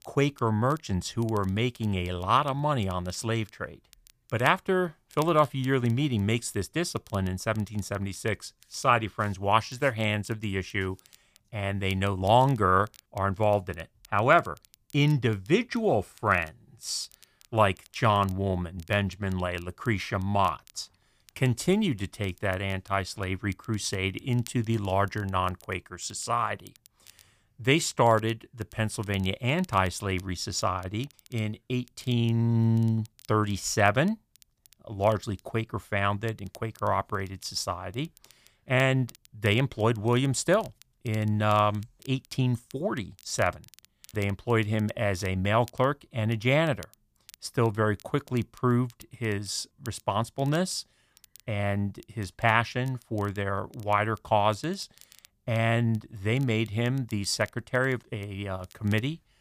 Quaker merchants who were making a lot of money on the slave trade. But after Philadelphia Yearly Meeting makes this discipline in 1776, Society of Friends washes their hands of the issue, and they no longer are involved in it. However, individual friends like John Woolman, Benjamin Lay, Lucretia Mott continued to take that anti slavery crusade into the larger non Quaker society. They started the Pennsylvania Anti Slavery Society in 1837, a largely Quaker founded and Quaker operated society. And they employed William Still in um, 1847. They employed him as a mail clerk and a janitor. Still very quickly proved his responsibleness and his passion for their wider causes. And they made him the secretary of a uh, committee,